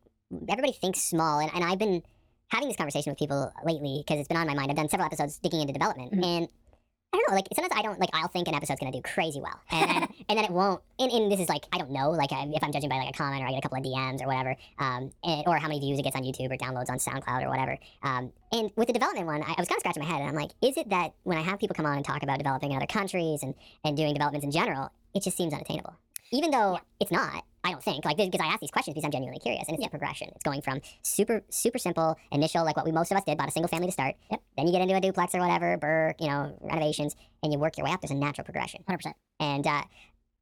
everybody thinks small and, and i've been having this conversation with people lately because it's been on my mind i've done several episodes digging into development mm-hmm. and i don't know like sometimes i don't like i'll think an episode's going to do crazy well and then, and then it won't and and this is like I don't know like if I'm judging by like a comment or I get a couple of DMs or whatever, um, and, or how many views it gets on YouTube or downloads on SoundCloud or whatever. Um, and with the development one, I, I was kind of scratching my head and I'm like, is it that when I have people come on and talk about developing in other countries and and doing developments in general, it just seems unattainable, even though yeah. it's not i don't think like because i ask these questions because i'm genuinely curious and it's yep. the progression it's going from super super simple initial like what we most of us did bought a single family to start Yep. then you get into a duplex or whatever burke you know renovations and you work your way up there's a natural progression 100% and